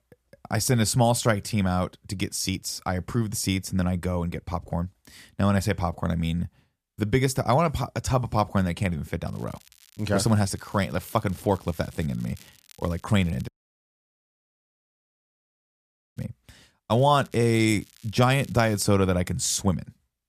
i send a small strike team out to get seats i approve the seats and then i go and get popcorn now when i say popcorn i mean the biggest th- i want a, po- a tub of popcorn that can't even fit down the row Okay. Or someone has to crane like fucking forklift that thing into me, or like crane it into me. I want a giant diet soda that I can swim in,